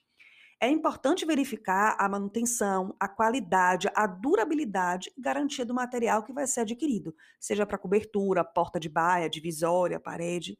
É importante verificar a manutenção, a qualidade, a durabilidade e garantia do material que vai ser adquirido, seja para cobertura, porta de baia, divisória, parede,